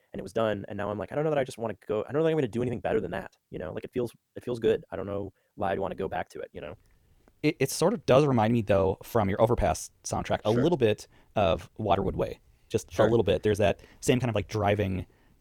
and it was done, and now I'm like, I don't know that I just want to go. I don't know that I'm going to do anything better than that you know like it feels it feels good i don't know why i'd want to go back to it you know it, it sort of does remind me though from your overpass soundtrack a sure. little bit of waterwood way just sure. a little bit there's that same kind of like driving